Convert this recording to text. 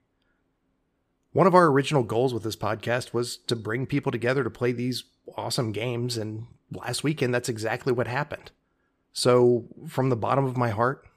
One of our original goals with this podcast was to bring people together to play these awesome games and last weekend that's exactly what happened. So from the bottom of my heart,